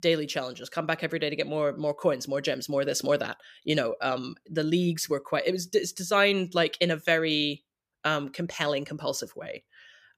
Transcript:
daily challenges. Come back every day to get more more coins, more gems, more this, more that. You know, um the leagues were quite it was it's designed like in a very um compelling, compulsive way.